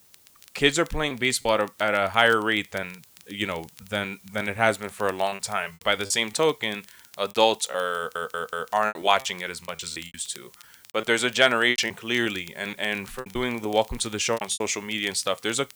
kids are playing baseball at a, at a higher rate than you know than than it has been for a long time. but by the same token adults are aren't watching it as much as they used to. But there's a generation clearly, and and from doing the welcome to the show on social media and stuff, there's a